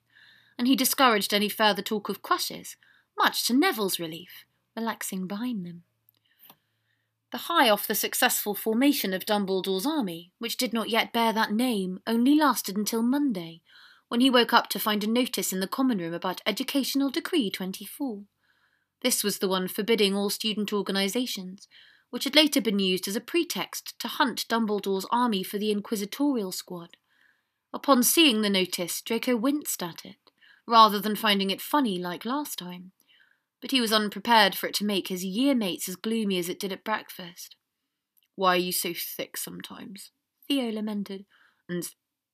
and he discouraged any further talk of crushes, much to Neville's relief. Relaxing behind them, the high off the successful formation of Dumbledore's army, which did not yet bear that name, only lasted until Monday. When he woke up to find a notice in the common room about Educational Decree 24. This was the one forbidding all student organizations, which had later been used as a pretext to hunt Dumbledore's army for the Inquisitorial Squad. Upon seeing the notice, Draco winced at it, rather than finding it funny like last time, but he was unprepared for it to make his yearmates as gloomy as it did at breakfast. Why are you so thick sometimes? Theo lamented, and